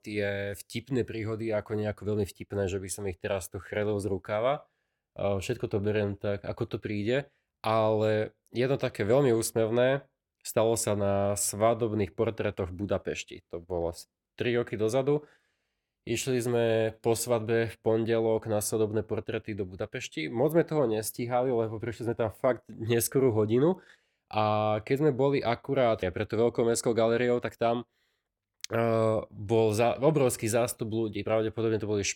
tie vtipné príhody ako nejako veľmi vtipné, že by som ich teraz tu chreľol z Všetko to beriem tak, ako to príde ale jedno také veľmi úsmevné stalo sa na svadobných portrétoch v Budapešti. To bolo asi 3 roky dozadu. Išli sme po svadbe v pondelok na svadobné portrety do Budapešti. Moc sme toho nestíhali, lebo prišli sme tam fakt neskorú hodinu a keď sme boli akurát aj preto tú veľkomestskú galeriou, tak tam bol za- obrovský zástup ľudí, pravdepodobne to boli